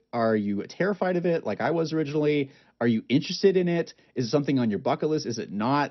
Are you terrified of it, like I was originally? Are you interested in it? Is it something on your bucket list? Is it not?